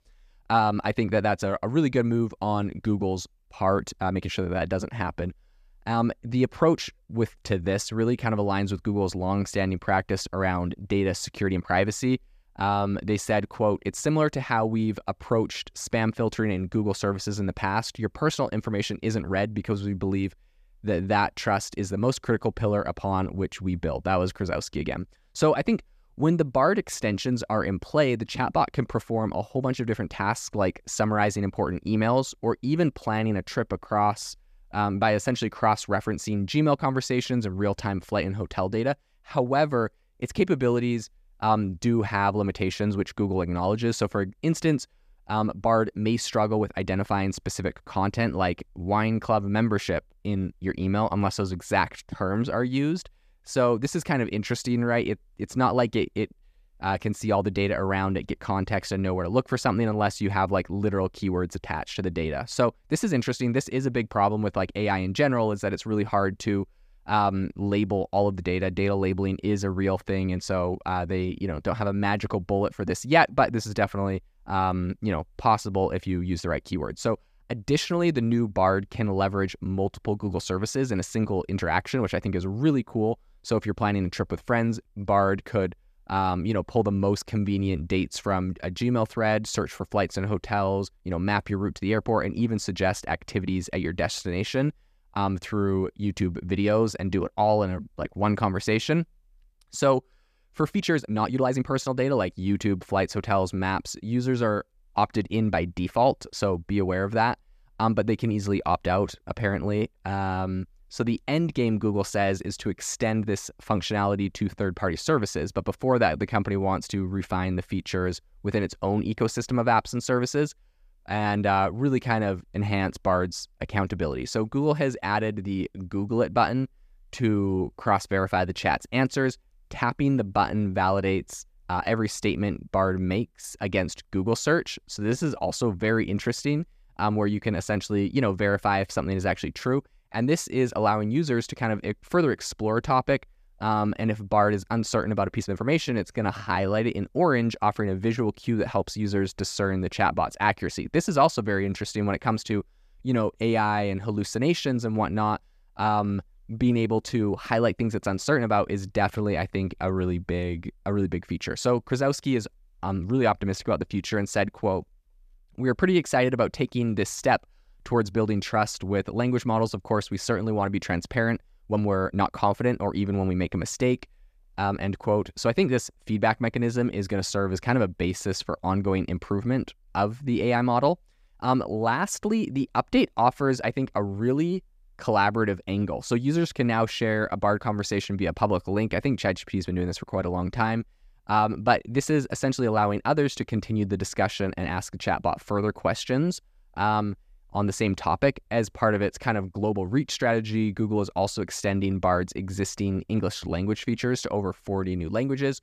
i think that that's a, a really good move on google's part uh, making sure that that doesn't happen um, the approach with to this really kind of aligns with Google's longstanding practice around data security and privacy. Um, they said, "quote It's similar to how we've approached spam filtering in Google services in the past. Your personal information isn't read because we believe that that trust is the most critical pillar upon which we build." That was Krasowski again. So I think when the Bard extensions are in play, the chatbot can perform a whole bunch of different tasks, like summarizing important emails or even planning a trip across. Um, by essentially cross referencing Gmail conversations and real time flight and hotel data. However, its capabilities um, do have limitations, which Google acknowledges. So, for instance, um, Bard may struggle with identifying specific content like wine club membership in your email unless those exact terms are used. So, this is kind of interesting, right? It, it's not like it. it uh, can see all the data around it, get context, and know where to look for something. Unless you have like literal keywords attached to the data, so this is interesting. This is a big problem with like AI in general, is that it's really hard to um, label all of the data. Data labeling is a real thing, and so uh, they you know don't have a magical bullet for this yet. But this is definitely um, you know possible if you use the right keywords. So, additionally, the new Bard can leverage multiple Google services in a single interaction, which I think is really cool. So, if you're planning a trip with friends, Bard could. Um, you know pull the most convenient dates from a gmail thread search for flights and hotels you know map your route to the airport and even suggest activities at your destination um, through youtube videos and do it all in a like one conversation so for features not utilizing personal data like youtube flights hotels maps users are opted in by default so be aware of that um, but they can easily opt out apparently um, so the end game google says is to extend this functionality to third-party services but before that the company wants to refine the features within its own ecosystem of apps and services and uh, really kind of enhance bard's accountability so google has added the google it button to cross-verify the chat's answers tapping the button validates uh, every statement bard makes against google search so this is also very interesting um, where you can essentially you know verify if something is actually true and this is allowing users to kind of further explore a topic. Um, and if Bard is uncertain about a piece of information, it's going to highlight it in orange, offering a visual cue that helps users discern the chatbot's accuracy. This is also very interesting when it comes to, you know, AI and hallucinations and whatnot. Um, being able to highlight things that's uncertain about is definitely, I think, a really big, a really big feature. So Krasowski is um, really optimistic about the future and said, "quote We are pretty excited about taking this step." Towards building trust with language models, of course, we certainly want to be transparent when we're not confident, or even when we make a mistake. Um, end quote. So I think this feedback mechanism is going to serve as kind of a basis for ongoing improvement of the AI model. Um, lastly, the update offers, I think, a really collaborative angle. So users can now share a barred conversation via public link. I think ChatGPT has been doing this for quite a long time, um, but this is essentially allowing others to continue the discussion and ask the chatbot further questions. Um, on the same topic, as part of its kind of global reach strategy, Google is also extending Bard's existing English language features to over 40 new languages.